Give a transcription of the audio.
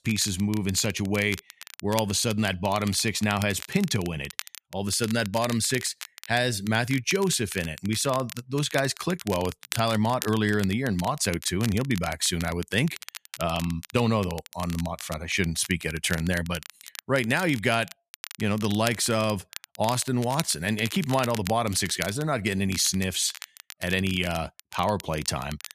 pieces move in such a way where all of a sudden that bottom six now has pinto in it all of a sudden that bottom six has matthew joseph in it and we saw that those guys clicked well with tyler mott earlier in the year and mott's out too and he'll be back soon i would think um, don't know though on the mott front i shouldn't speak at a turn there but right now you've got you know the likes of Austin Watson. And, and keep in mind all the bottom six guys, they're not getting any sniffs at any uh, power play time.